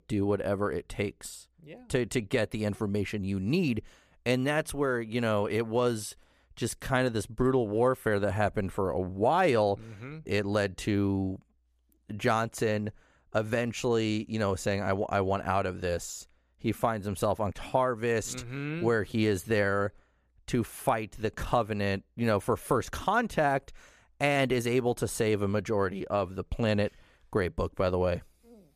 do whatever it takes yeah. to, to get the information you need. And that's where, you know, it was. Just kind of this brutal warfare that happened for a while. Mm-hmm. It led to Johnson eventually, you know, saying, I, w- I want out of this. He finds himself on Tarvest, mm-hmm. where he is there to fight the covenant, you know, for first contact and is able to save a majority of the planet. Great book, by the way.